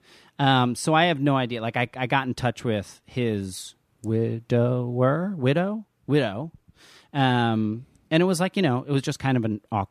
Um, so I have no idea. Like, I, I got in touch with his widower? Widow? Widow. Um, and it was like, you know, it was just kind of an